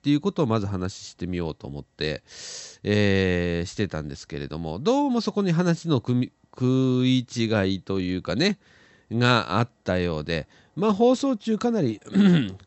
ていうことをまず話してみようと思って、えー、してたんですけれどもどうもそこに話の組み食い違いというかねがあったようでまあ放送中かなり